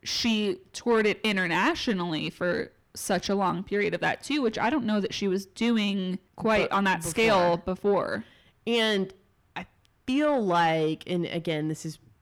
She toured it internationally for such a long period of that too, which I don't know that she was doing quite but on that before. scale before. And I feel like, and again, this is